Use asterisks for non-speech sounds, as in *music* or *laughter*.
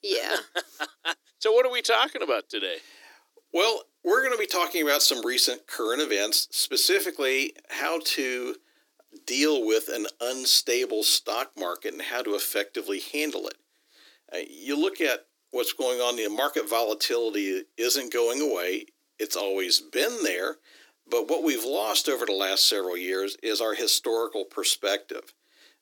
yeah. *laughs* so what are we talking about today? Well, we're going to be talking about some recent current events, specifically how to. Deal with an unstable stock market and how to effectively handle it. You look at what's going on, the market volatility isn't going away. It's always been there. But what we've lost over the last several years is our historical perspective.